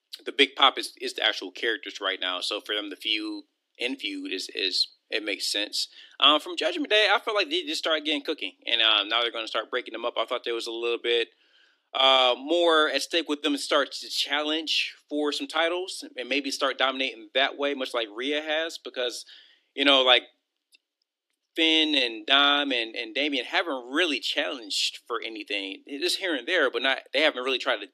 the big pop is is the actual characters right now. So for them the feud in feud is is it makes sense. Um, from Judgment Day, I feel like they just start getting cooking, and um, now they're going to start breaking them up. I thought there was a little bit, uh, more at stake with them and start to challenge for some titles and maybe start dominating that way, much like Rhea has. Because, you know, like Finn and Dom and and Damian haven't really challenged for anything, just here and there, but not. They haven't really tried to